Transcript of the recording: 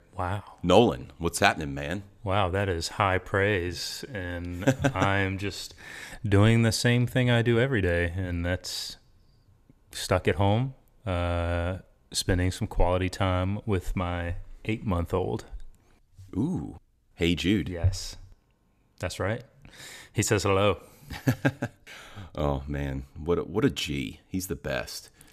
Wow, Nolan, what's happening, man? Wow, that is high praise, and I'm just doing the same thing I do every day, and that's stuck at home, uh, spending some quality time with my eight-month-old. Ooh hey jude yes that's right he says hello oh man what a, what a g he's the best